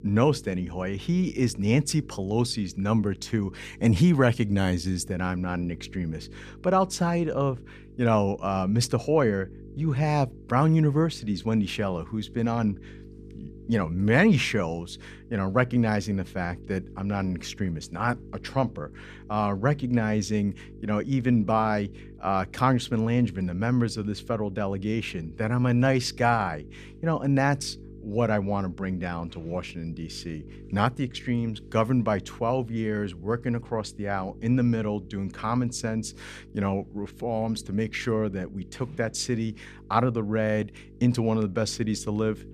know steny hoyer he is nancy pelosi's number two and he recognizes that i'm not an extremist but outside of you know uh, mr hoyer you have brown university's wendy sheller who's been on you know, many shows, you know, recognizing the fact that I'm not an extremist, not a trumper, uh, recognizing, you know, even by uh, Congressman Langevin, the members of this federal delegation, that I'm a nice guy, you know, and that's what I want to bring down to Washington, D.C. Not the extremes, governed by 12 years, working across the aisle, in the middle, doing common sense, you know, reforms to make sure that we took that city out of the red into one of the best cities to live.